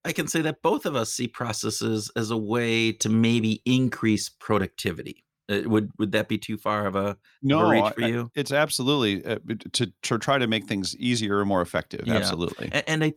I can say that both of us see processes as a way to maybe increase productivity. Uh, would would that be too far of a no, reach for I, you? I, it's absolutely uh, to, to try to make things easier or more effective. Yeah. Absolutely. And, and I